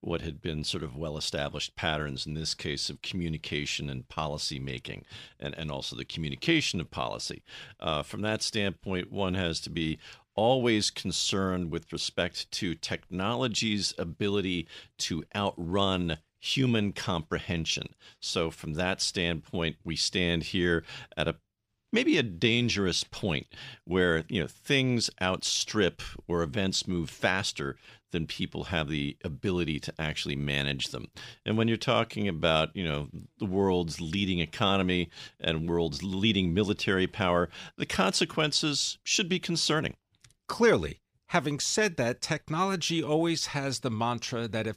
what had been sort of well-established patterns in this case of communication and policy making, and and also the communication of policy. Uh, from that standpoint, one has to be always concerned with respect to technology's ability to outrun human comprehension. So, from that standpoint, we stand here at a maybe a dangerous point where you know things outstrip or events move faster than people have the ability to actually manage them and when you're talking about you know the world's leading economy and world's leading military power the consequences should be concerning clearly Having said that, technology always has the mantra that